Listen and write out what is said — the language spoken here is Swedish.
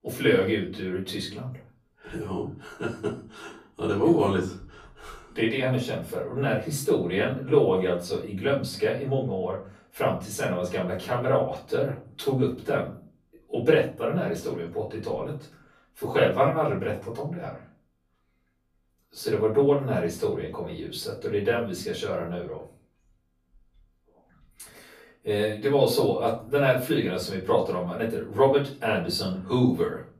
och flög ut ur Tyskland. Ja. ja, det var ovanligt. Det är det han är känd för. Och den här historien låg alltså i glömska i många år. Fram till sen när hans gamla kamrater tog upp den och berättade den här historien på 80-talet. För själv har han aldrig berättat om det här. Så det var då den här historien kom i ljuset och det är den vi ska köra nu då. Det var så att den här flygaren som vi pratar om, han heter Robert Anderson Hoover.